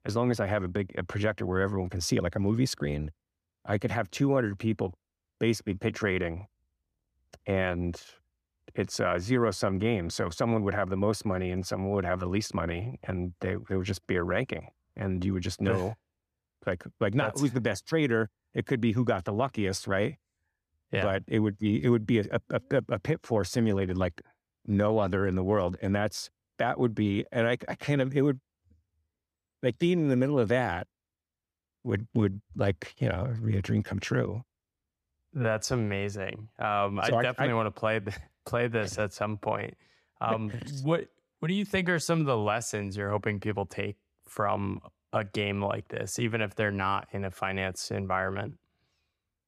As long as I have a big a projector where everyone can see it, like a movie screen, I could have 200 people basically pit trading, and it's a zero-sum game. So someone would have the most money, and someone would have the least money, and they it would just be a ranking, and you would just know, like, like not that's, who's the best trader. It could be who got the luckiest, right? Yeah. But it would be it would be a, a, a pit for simulated like no other in the world, and that's that would be, and I, I kind of it would. Like being in the middle of that would would like you know be a dream come true. That's amazing. Um so I, I definitely I, want to play play this at some point. Um, what what do you think are some of the lessons you're hoping people take from a game like this, even if they're not in a finance environment?